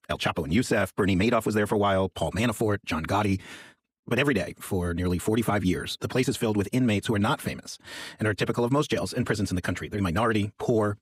El Chapo and Youssef, Bernie Madoff was there for a while, Paul Manafort, John Gotti. But every day for nearly 45 years, the place is filled with inmates who are not famous and are typical of most jails and prisons in the country. They're minority, poor,